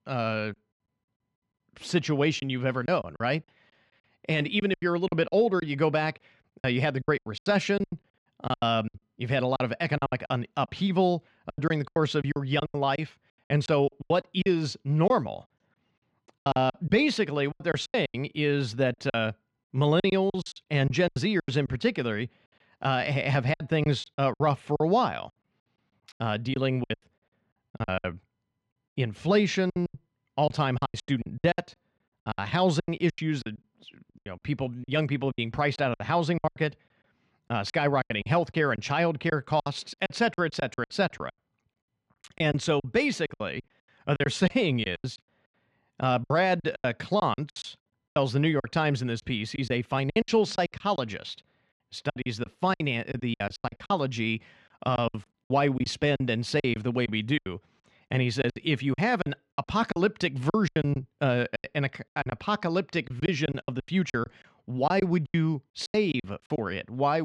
situation you've ever known, right? And even if you're a little bit older, you go back, uh, you had the great recession, um you've had a lot of economic un- upheaval uh, during the course of your young life. And so what is normal? Uh basically what they're saying is that uh Millennials and Gen Zers, in particular, uh, have had things uh, rough for a while, uh, dealing with uh, inflation, all-time high student debt, uh, housing issues that you know people, young people, being priced out of the housing market, uh, skyrocketing healthcare and child care costs, et cetera, etc. Cetera, et cetera, And so, basically, uh, they're saying is, uh, Brad uh, Klantz tells the New York Times in this piece he's a financial psychologist studies the finance, the uh, psychology of why we spend and save the way we do and he says if you have an apocalyptic version uh, an, an apocalyptic vision of the future why would you save for it why